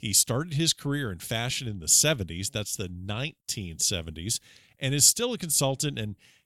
He started his career in fashion in the 70s, that's the 1970s, and is still a consultant and